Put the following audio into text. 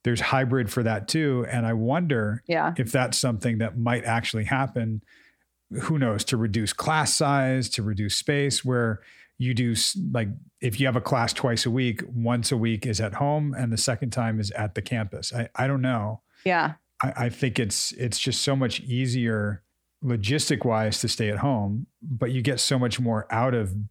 there's hybrid for that too. And I wonder yeah. if that's something that might actually happen. Who knows to reduce class size to reduce space? Where you do like if you have a class twice a week, once a week is at home, and the second time is at the campus. I, I don't know. Yeah, I, I think it's it's just so much easier, logistic wise, to stay at home, but you get so much more out of